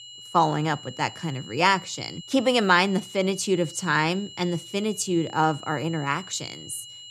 Following up with that kind of reaction. Keeping in mind the finitude of time and the finitude of our interactions,